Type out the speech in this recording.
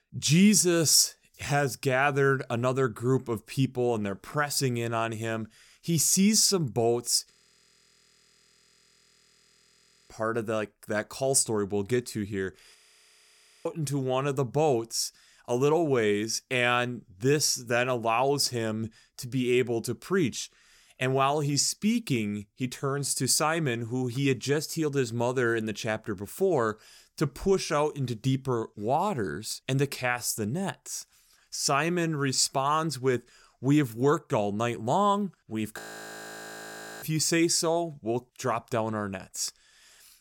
jesus has gathered another group of people and they're pressing in on him he sees some boats part of the, like, that call story we'll get to here. out into one of the boats a little ways, and this then allows him to be able to preach. And while he's speaking, he turns to Simon, who he had just healed his mother in the chapter before, to push out into deeper waters and to cast the nets. Simon responds with, we have worked all night long, we've caught if you say so, we'll drop down our nets.